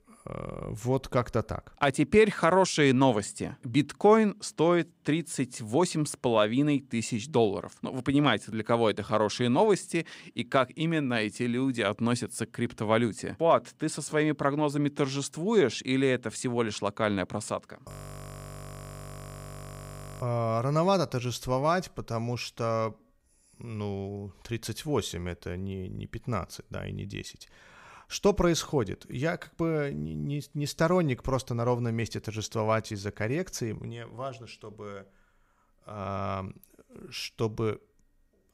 Э, вот как-то так. А теперь хорошие новости. Биткоин стоит 38,5 тысяч долларов. Ну, вы понимаете, для кого это хорошие новости, и как именно эти люди относятся к криптовалюте. Вот, ты со своими прогнозами торжествуешь, или это всего лишь локальная просадка? Э, рановато торжествовать, потому что ну 38 это не, не 15, да и не 10. Что происходит? Я как бы не сторонник просто на ровном месте торжествовать из-за коррекции. Мне важно, чтобы, чтобы